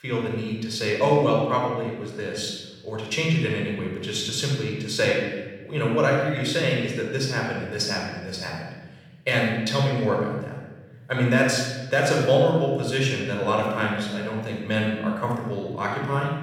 the need to say oh well probably it was this or to change it in any way but just to simply to say you know what i hear you saying is that this happened and this happened and this happened and tell me more about that i mean that's that's a vulnerable position that a lot of times i don't think men are comfortable occupying